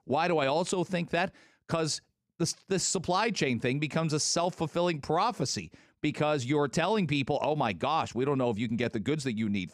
Why do I also think that? Because this, this supply chain thing becomes a self fulfilling prophecy because you're telling people, oh my gosh, we don't know if you can get the goods that you need